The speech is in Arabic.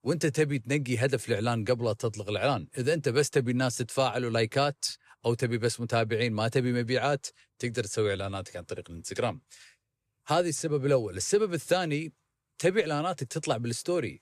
وإنت تبي تنقي هدف الإعلان قبل تطلق الإعلان إذا أنت بس تبي الناس تتفاعل ولايكات أو تبي بس متابعين ما تبي مبيعات تقدر تسوي إعلاناتك عن طريق الإنستغرام هذه السبب الأول السبب الثاني تبي إعلاناتك تطلع بالستوري